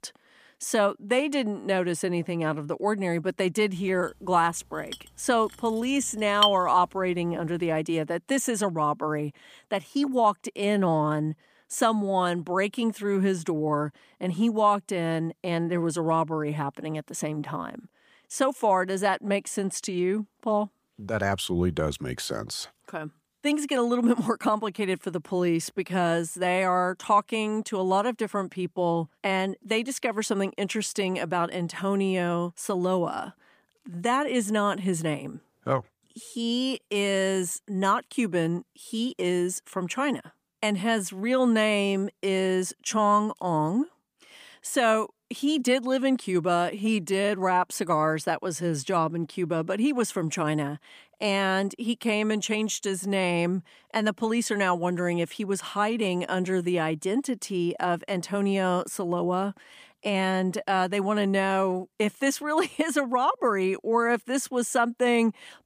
So they didn't notice anything out of the ordinary, but they did hear glass break. So police now are operating under the idea that this is a robbery, that he walked in on someone breaking through his door, and he walked in, and there was a robbery happening at the same time. So far does that make sense to you, Paul? That absolutely does make sense. Okay. Things get a little bit more complicated for the police because they are talking to a lot of different people and they discover something interesting about Antonio Saloa. That is not his name. Oh. He is not Cuban, he is from China and his real name is Chong Ong. So he did live in Cuba. He did wrap cigars. That was his job in Cuba, but he was from China and he came and changed his name and the police are now wondering if he was hiding under the identity of Antonio Saloa. And uh, they want to know if this really is a robbery, or if this was something